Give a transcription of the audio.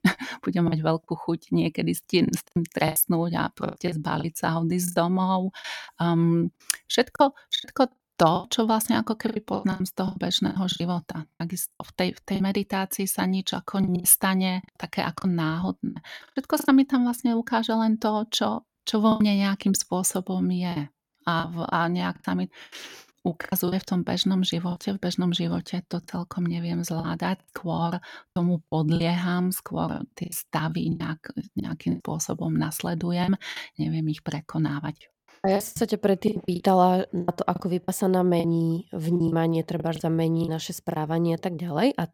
bude mať veľkú chuť niekedy s tým, s tým trestnúť a proste zbaliť sa hody z domov. Um, všetko, všetko to, čo vlastne ako keby poznám z toho bežného života. Takisto v tej, v tej meditácii sa nič ako nestane také ako náhodné. Všetko sa mi tam vlastne ukáže len to, čo, čo vo mne nejakým spôsobom je. A, v, a nejak sa mi ukazuje v tom bežnom živote. V bežnom živote to celkom neviem zvládať. Skôr tomu podlieham, skôr tie stavy nejak, nejakým spôsobom nasledujem, neviem ich prekonávať. A ja som sa ťa predtým pýtala na to, ako vypasa mení vnímanie, treba zamení naše správanie a tak ďalej. A,